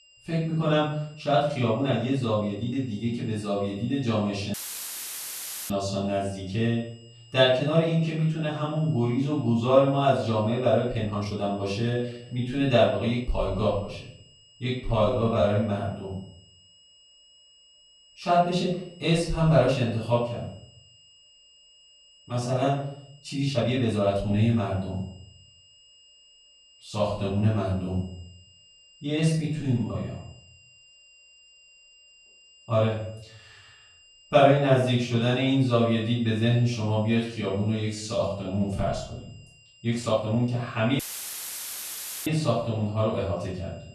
فکر می کنم شاید خیابون از یه زاویه دید دیگه که به زاویه دید جامعه شناسان نزدیکه در کنار این که میتونه همون گریز و گذار ما از جامعه برای پنهان شدن باشه میتونه در واقع یک پایگاه باشه یک پایگاه برای مردم شاید بشه اسم هم براش انتخاب کرد مثلا چیزی شبیه وزارتخونه مردم ساختمون مردم یه اسمی تو این مایا آره برای نزدیک شدن این زاویه دید به ذهن شما بیاد خیابون رو یک ساختمون فرض کنیم. یک ساختمون که همه ساختمون ها رو احاطه کرده.